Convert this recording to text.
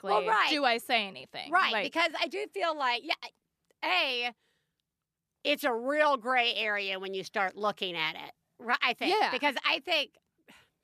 Well, right. Do I say anything? Right. Like, because I do feel like, yeah, A, it's a real gray area when you start looking at it. I think yeah. because I think